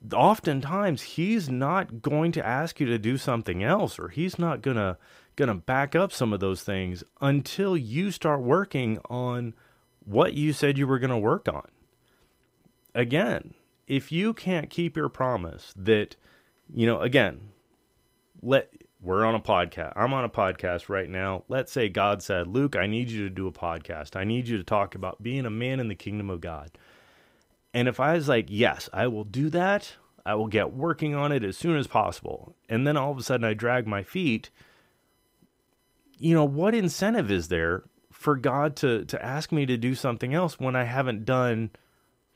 oftentimes he's not going to ask you to do something else or he's not going to going to back up some of those things until you start working on what you said you were going to work on again if you can't keep your promise that you know again let we're on a podcast. I'm on a podcast right now. Let's say God said, Luke, I need you to do a podcast. I need you to talk about being a man in the kingdom of God. And if I was like, Yes, I will do that, I will get working on it as soon as possible. And then all of a sudden I drag my feet. You know what incentive is there for God to to ask me to do something else when I haven't done